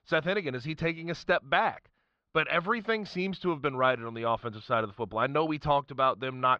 seth hennigan is he taking a step back but everything seems to have been righted on the offensive side of the football i know we talked about them